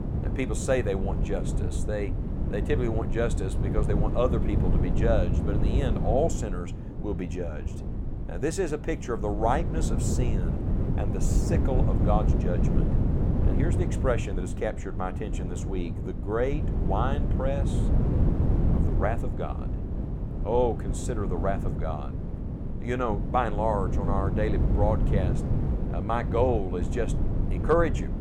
Now, people say they want justice. They, they typically want justice because they want other people to be judged. But in the end, all sinners will be judged. Now, this is a picture of the ripeness of sin and the sickle of God's judgment. And here's the expression that has captured my attention this week. The great winepress of the wrath of God. Oh, consider the wrath of God. You know, by and large, on our daily broadcast, uh, my goal is just encourage you.